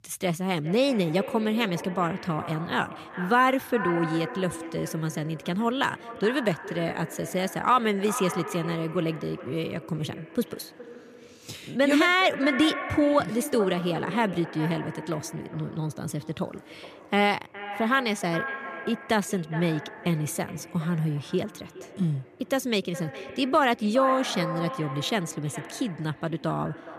stressa hem. Nej, nej, jag kommer hem. Jag ska bara ta en öl. Varför då ge ett löfte som man sen inte kan hålla? Då är det väl bättre att så, säga så här Ja, ah, men vi ses lite senare. Gå och lägg dig. Jag kommer sen. Puss, puss. Men, jo, men-, här, men det, på det stora hela, här bryter ju helvetet loss någonstans efter tolv. Eh, för han är så här It doesn't make any sense. Och han har ju helt rätt. Mm. It doesn't make any sense Det är bara att jag känner att jag blir känslomässigt kidnappad av